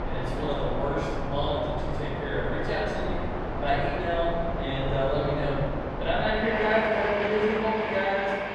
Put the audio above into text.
And it's one of the worst lawns that you take care of. Reach out to me by email and uh, let me know. But I'm out of here, guys. Got to get busy. Hope you guys